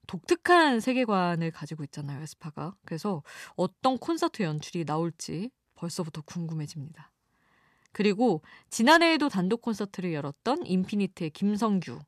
독특한 세계관을 가지고 있잖아요, 에스파가. 그래서 어떤 콘서트 연출이 나올지 벌써부터 궁금해집니다. 그리고 지난해에도 단독 콘서트를 열었던 인피니트의 김성규.